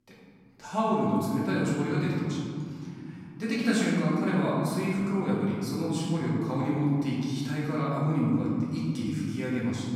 てタオルの冷たいおしぼりが出てきました出てきた瞬間彼は薄い袋を破りそのおしぼりを顔に持っていき額から顎に向かって一気に吹き上げました